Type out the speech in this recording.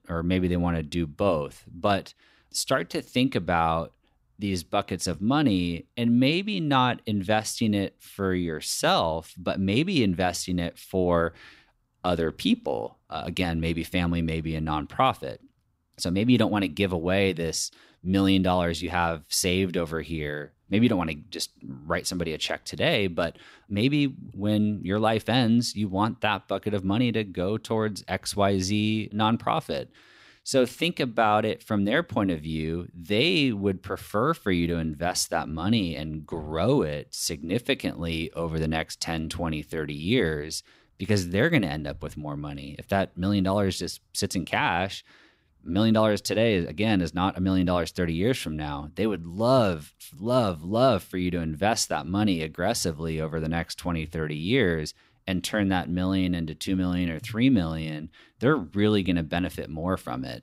or maybe they want to do both. But start to think about these buckets of money and maybe not investing it for yourself, but maybe investing it for other people. Uh, again, maybe family, maybe a nonprofit. So maybe you don't want to give away this million dollars you have saved over here. Maybe you don't want to just write somebody a check today, but maybe when your life ends, you want that bucket of money to go towards XYZ nonprofit. So think about it from their point of view. They would prefer for you to invest that money and grow it significantly over the next 10, 20, 30 years, because they're going to end up with more money. If that million dollars just sits in cash, $1 million dollars today again is not a million dollars 30 years from now they would love love love for you to invest that money aggressively over the next 20 30 years and turn that million into 2 million or 3 million they're really going to benefit more from